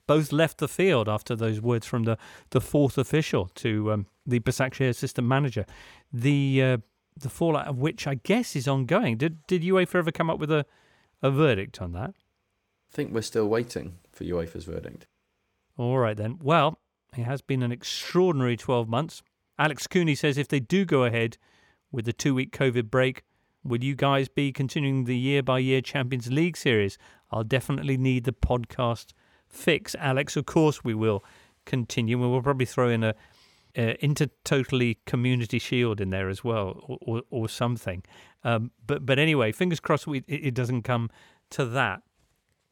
both left the field after those words from the the fourth official to um the basak Shahir assistant manager the uh the fallout of which I guess is ongoing. Did did UEFA ever come up with a, a verdict on that? I think we're still waiting for UEFA's verdict. All right then. Well, it has been an extraordinary twelve months. Alex Cooney says if they do go ahead with the two week COVID break, would you guys be continuing the year by year Champions League series? I'll definitely need the podcast fix, Alex, of course we will continue. We'll probably throw in a uh, into totally community shield in there as well or, or or something um but but anyway fingers crossed we, it, it doesn't come to that